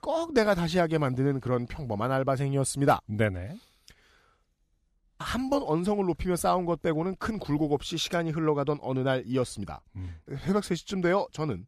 내가 다시 하게 만드는 그런 평범한 알바생이었습니다. 네네. 한번 언성을 높이며 싸운 것 빼고는 큰 굴곡 없이 시간이 흘러가던 어느 날이었습니다. 해벽 음. 3시쯤 되어 저는